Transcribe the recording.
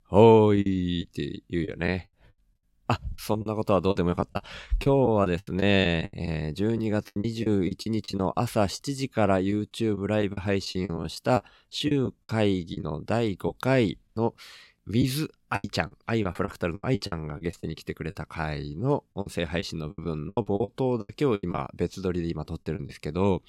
はーいって言うよね。あ、そんなことはどうでもよかった。今日はですね、12月21日の朝7時から YouTube ライブ配信をした週会議の第5回の Wiz 愛ちゃん。愛はフラクタルの愛ちゃんがゲストに来てくれた回の音声配信の部分の冒頭だけを今、別撮りで今撮ってるんですけど